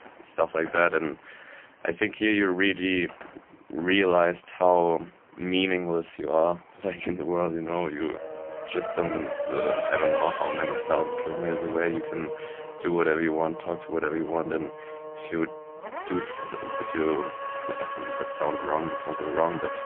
stuff like that and i think here you really realized how meaningless you are like in the world you know you just on the I don't know how many thousand kilometers away you can do whatever you want, talk to whatever you want, and if you do, if you that sounds wrong, do something wrong, but